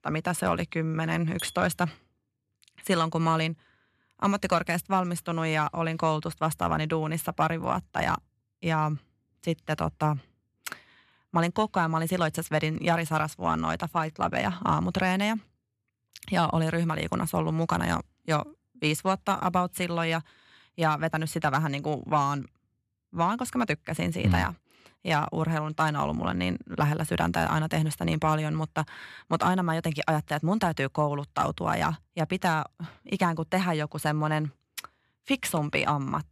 mitä se oli, 10, 11, Silloin kun mä olin ammattikorkeasta valmistunut ja olin koulutusta vastaavani duunissa pari vuotta ja ja sitten tota, mä olin koko ajan, mä olin silloin itse asiassa vedin Jari Sarasvuon noita Fight Labeja, aamutreenejä. Ja olin ryhmäliikunnassa ollut mukana jo, jo viisi vuotta about silloin ja, ja vetänyt sitä vähän niin kuin vaan, vaan koska mä tykkäsin siitä mm. ja ja urheilu on aina ollut mulle niin lähellä sydäntä ja aina tehnyt sitä niin paljon, mutta, mutta, aina mä jotenkin ajattelin, että mun täytyy kouluttautua ja, ja pitää ikään kuin tehdä joku semmoinen fiksumpi